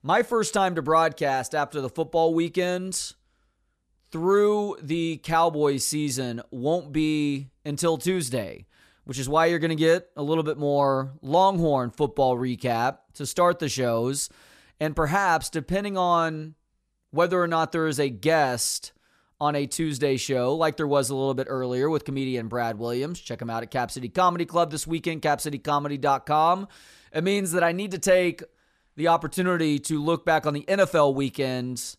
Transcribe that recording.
my first time to broadcast after the football weekend through the Cowboys season won't be until Tuesday, which is why you're going to get a little bit more Longhorn football recap to start the shows. And perhaps, depending on whether or not there is a guest, on a Tuesday show like there was a little bit earlier with comedian Brad Williams check him out at Cap City Comedy Club this weekend capcitycomedy.com it means that I need to take the opportunity to look back on the NFL weekends